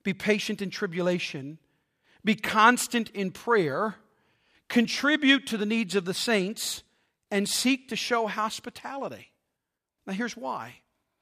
be patient in tribulation, be constant in prayer, contribute to the needs of the saints, and seek to show hospitality. Now, here's why.